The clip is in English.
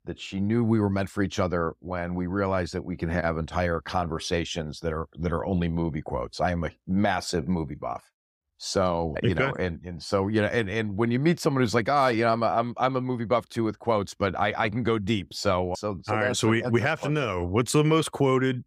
that she knew we were meant for each other when we realized that we can have entire conversations that are that are only movie quotes i am a massive movie buff so it you know could. and and so you know and and when you meet someone who's like ah oh, you know I'm, a, I'm i'm a movie buff too with quotes but i i can go deep so so All so, right, so a, we, we have question. to know what's the most quoted